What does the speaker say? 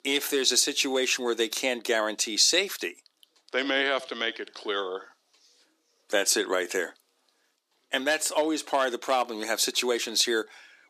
if there's a situation where they can't guarantee safety, they may have to make it clearer. That's it right there. And that's always part of the problem. You have situations here